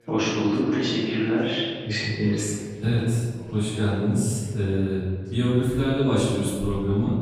Hoş bulduk. Teşekkürler. Teşekkür ederiz. Evet, hoş geldiniz. Ee, biyografilerle başlıyoruz programa.